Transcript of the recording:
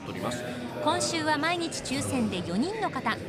ております。今週は毎日抽選で4人の方